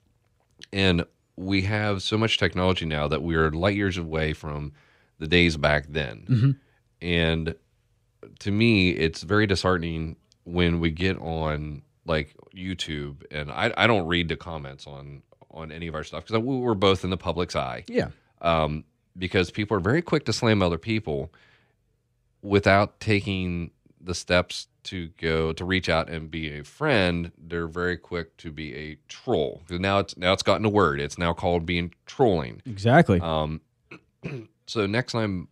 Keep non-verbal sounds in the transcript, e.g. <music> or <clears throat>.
and we have so much technology now that we're light years away from the days back then mm-hmm. and to me it's very disheartening when we get on like YouTube and I, I don't read the comments on on any of our stuff because we're both in the public's eye yeah um, because people are very quick to slam other people without taking the steps to go to reach out and be a friend. they're very quick to be a troll now it's now it's gotten a word. it's now called being trolling exactly. Um, <clears throat> so next time